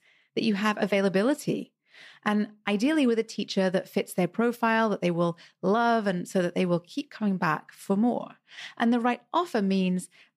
that you have availability. And ideally, with a teacher that fits their profile, that they will love, and so that they will keep coming back for more. And the right offer means